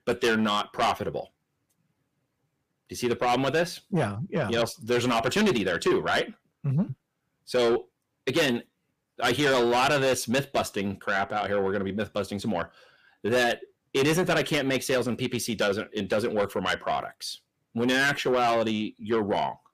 but they're not profitable do you see the problem with this yeah yeah you know, there's an opportunity there too right mm-hmm. so again i hear a lot of this myth busting crap out here we're going to be myth busting some more that it isn't that i can't make sales and ppc doesn't it doesn't work for my products when in actuality you're wrong